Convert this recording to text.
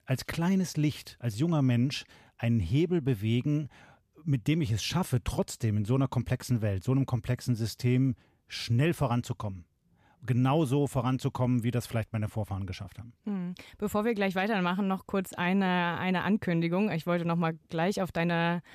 als kleines Licht, als junger Mensch einen Hebel bewegen, mit dem ich es schaffe, trotzdem in so einer komplexen Welt, so einem komplexen System schnell voranzukommen genauso voranzukommen, wie das vielleicht meine Vorfahren geschafft haben. Bevor wir gleich weitermachen, noch kurz eine eine Ankündigung. Ich wollte noch mal gleich auf deine